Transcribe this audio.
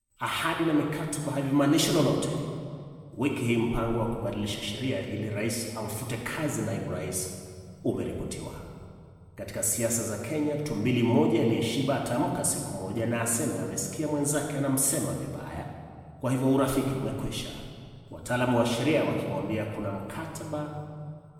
ahadi na lolote wiki hii mpango wa kubadilisha sheria ili rais amfute kazi na rais umeripotiwa katika siasa za kenya tumbili mmoja aliyeshiba ataamka siku moja na aseme amesikia mwenzake anamsema vibaya kwa hivyo urafiki umekwisha wataalamu wa sheria wakimwambia kuna mkataba